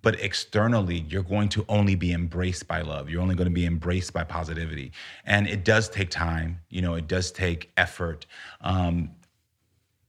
but externally, you're going to only be embraced by love, you're only gonna be embraced by positivity. And it does take time, you know, it does take effort. Um,